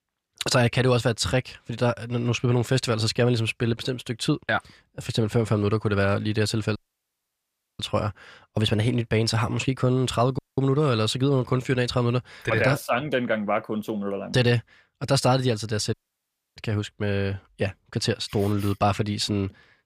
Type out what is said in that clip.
øhm, så kan det jo også være et trick, fordi der, når man spiller på nogle festival, så skal man ligesom spille et bestemt stykke tid. Ja. For eksempel 5 minutter kunne det være lige i det her tilfælde, tror jeg. Og hvis man er helt nyt bane, så har man måske kun 30 gode minutter, eller så gider man kun 4 30 minutter. Det er og den der, sang dengang var kun 2 minutter langt. Det er det. Og der startede de altså der set, kan jeg huske, med ja, kvarterstrående lyd, bare fordi sådan,